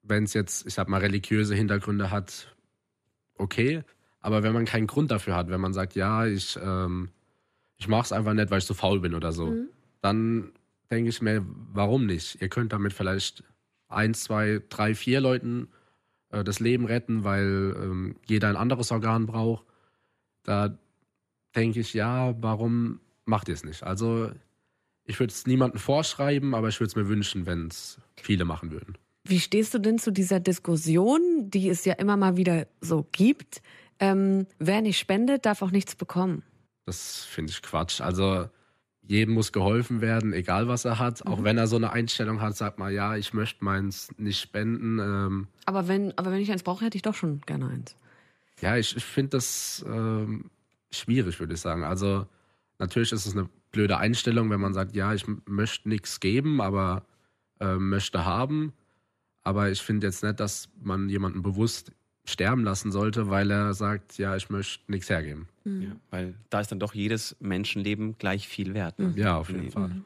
wenn es jetzt, ich sage mal, religiöse Hintergründe hat, okay. Aber wenn man keinen Grund dafür hat, wenn man sagt, ja, ich, ähm, ich mache es einfach nicht, weil ich so faul bin oder so, mhm. dann denke ich mir, warum nicht? Ihr könnt damit vielleicht eins, zwei, drei, vier Leuten äh, das Leben retten, weil äh, jeder ein anderes Organ braucht. Da denke ich, ja, warum. Macht ihr es nicht. Also, ich würde es niemandem vorschreiben, aber ich würde es mir wünschen, wenn es viele machen würden. Wie stehst du denn zu dieser Diskussion, die es ja immer mal wieder so gibt? Ähm, wer nicht spendet, darf auch nichts bekommen. Das finde ich Quatsch. Also jedem muss geholfen werden, egal was er hat. Auch mhm. wenn er so eine Einstellung hat, sagt mal, ja, ich möchte meins nicht spenden. Ähm, aber, wenn, aber wenn ich eins brauche, hätte ich doch schon gerne eins. Ja, ich, ich finde das ähm, schwierig, würde ich sagen. Also Natürlich ist es eine blöde Einstellung, wenn man sagt, ja, ich möchte nichts geben, aber äh, möchte haben. Aber ich finde jetzt nicht, dass man jemanden bewusst sterben lassen sollte, weil er sagt, ja, ich möchte nichts hergeben. Mhm. Ja, weil da ist dann doch jedes Menschenleben gleich viel Wert. Ne? Mhm. Ja, auf in jeden Fall.